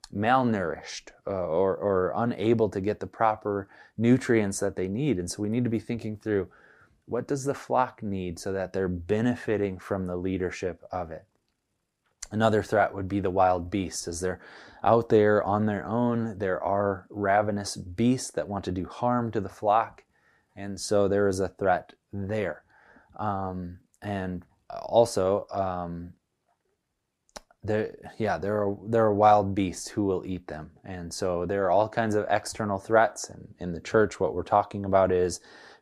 malnourished or, or unable to get the proper nutrients that they need. And so we need to be thinking through what does the flock need so that they're benefiting from the leadership of it? Another threat would be the wild beasts. As they're out there on their own, there are ravenous beasts that want to do harm to the flock. And so there is a threat there. Um, and also, um, the, yeah there are, there are wild beasts who will eat them and so there are all kinds of external threats and in the church what we're talking about is